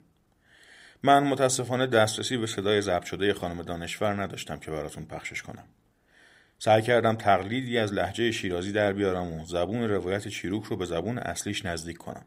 من متاسفانه دسترسی به صدای ضبط شده خانم دانشور نداشتم که براتون پخشش کنم. سعی کردم تقلیدی از لحجه شیرازی در بیارم و زبون روایت چیروک رو به زبون اصلیش نزدیک